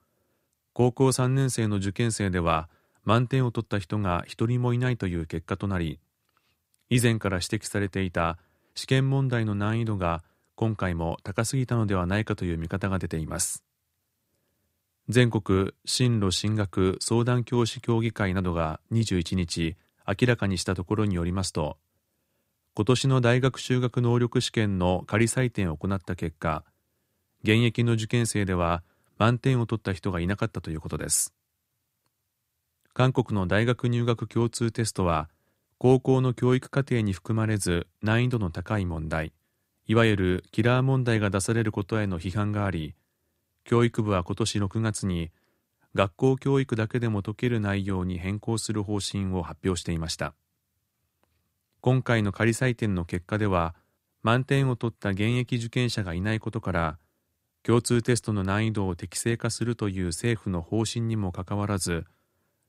高校3年生の受験生では満点を取った人が1人もいないという結果となり以前から指摘されていた試験問題の難易度が今回も高すぎたのではないかという見方が出ています。全国進路進学相談教師協議会などが21日明らかにしたところによりますと今年の大学修学能力試験の仮採点を行った結果現役の受験生では満点を取った人がいなかったということです韓国の大学入学共通テストは高校の教育課程に含まれず難易度の高い問題いわゆるキラー問題が出されることへの批判があり教育部は今年6月に、学校教育だけでも解ける内容に変更する方針を発表していました。今回の仮採点の結果では、満点を取った現役受験者がいないことから、共通テストの難易度を適正化するという政府の方針にもかかわらず、